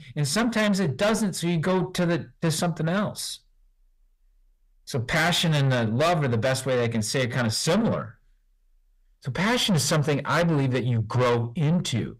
and sometimes it doesn't so you go to the to something else so passion and the love are the best way that i can say it kind of similar so passion is something i believe that you grow into